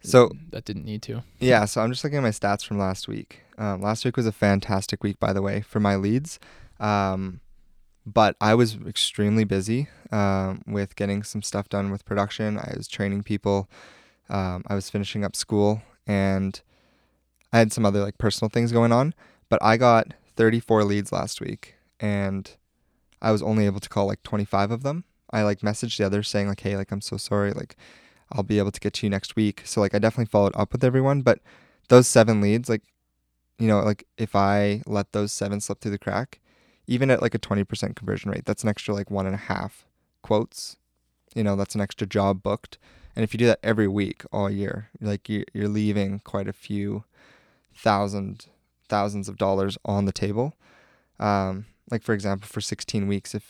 so, that didn't need to. Yeah. So, I'm just looking at my stats from last week. Uh, last week was a fantastic week, by the way, for my leads. Um, but I was extremely busy um, with getting some stuff done with production. I was training people, um, I was finishing up school, and I had some other like personal things going on. But I got 34 leads last week. And I was only able to call like 25 of them. I like messaged the others saying, like, hey, like, I'm so sorry. Like, I'll be able to get to you next week. So, like, I definitely followed up with everyone. But those seven leads, like, you know, like if I let those seven slip through the crack, even at like a 20% conversion rate, that's an extra, like, one and a half quotes. You know, that's an extra job booked. And if you do that every week, all year, like, you're leaving quite a few thousand, thousands of dollars on the table. Um, like for example for 16 weeks if